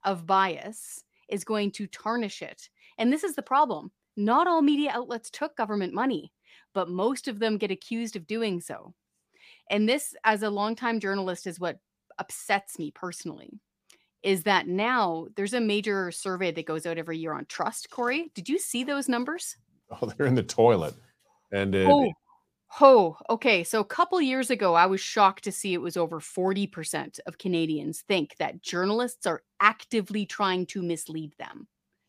of bias is going to tarnish it. And this is the problem. Not all media outlets took government money, but most of them get accused of doing so. And this, as a longtime journalist, is what upsets me personally is that now there's a major survey that goes out every year on trust. Corey, did you see those numbers? Oh, they're in the toilet. And oh, oh, okay. So a couple years ago, I was shocked to see it was over 40% of Canadians think that journalists are actively trying to mislead them.